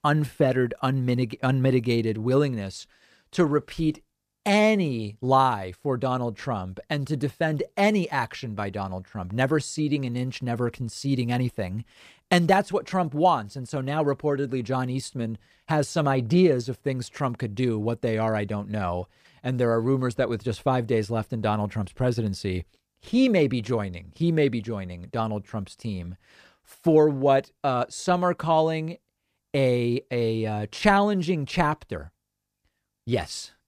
unfettered, unmitig- unmitigated willingness to repeat. Any lie for Donald Trump, and to defend any action by Donald Trump, never ceding an inch, never conceding anything, and that's what Trump wants. And so now, reportedly, John Eastman has some ideas of things Trump could do. What they are, I don't know. And there are rumors that with just five days left in Donald Trump's presidency, he may be joining. He may be joining Donald Trump's team for what uh, some are calling a a uh, challenging chapter. Yes.